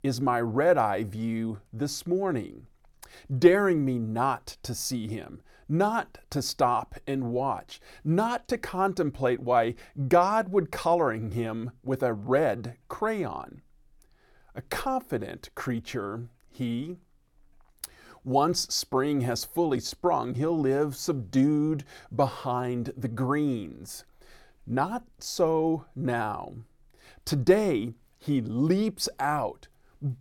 is my red eye view this morning daring me not to see him not to stop and watch not to contemplate why god would coloring him with a red crayon a confident creature, he. Once spring has fully sprung, he'll live subdued behind the greens. Not so now. Today he leaps out,